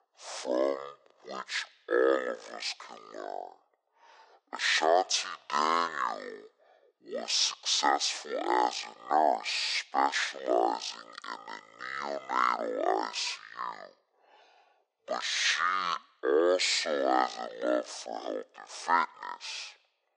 from which all of us can learn. Ashanti Daniel was successful as a nurse, specializing in the neonatal ICU, but she also has a love for health and fitness.